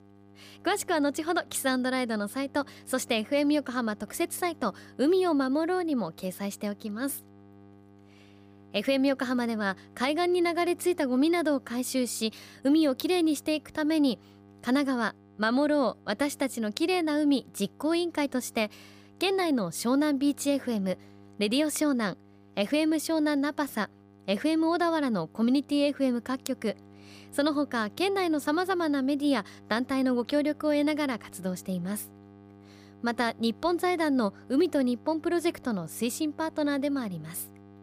詳しくは後ほどキスライドのサイトそして fm 横浜特設サイト海を守ろうにも掲載しておきます fm 横浜では海岸に流れ着いたゴミなどを回収し海をきれいにしていくために神奈川守ろう私たちの綺麗な海実行委員会として県内の湘南ビーチ FM レディオ湘南 FM 湘南ナパサ FM 小田原のコミュニティ FM 各局その他県内のさまざまなメディア団体のご協力を得ながら活動していますまた日本財団の海と日本プロジェクトの推進パートナーでもあります